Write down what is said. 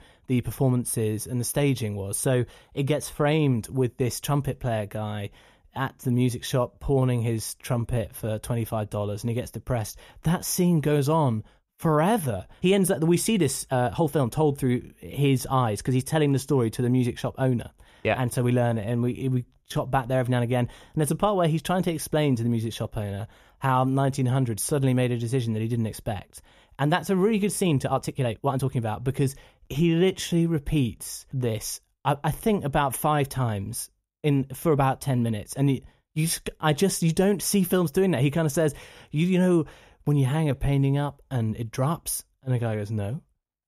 the performances and the staging was, so it gets framed with this trumpet player guy at the music shop, pawning his trumpet for $25 and he gets depressed. That scene goes on forever. He ends up, we see this uh, whole film told through his eyes because he's telling the story to the music shop owner. Yeah. And so we learn it and we, we chop back there every now and again. And there's a part where he's trying to explain to the music shop owner how 1900 suddenly made a decision that he didn't expect. And that's a really good scene to articulate what I'm talking about because he literally repeats this, I, I think about five times, in For about 10 minutes. And you, you, I just, you don't see films doing that. He kind of says, you, you know, when you hang a painting up and it drops? And the guy goes, No.